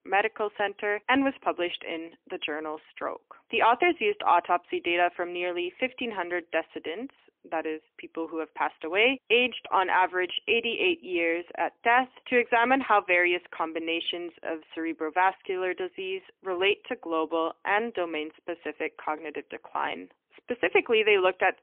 Medical Center and was published in the journal Stroke. The authors used autopsy data from nearly 1,500 decedents, that is, people who have passed away, aged on average 88 years at death, to examine how various combinations of cerebrovascular disease relate to global and domain specific cognitive decline. Specifically, they looked at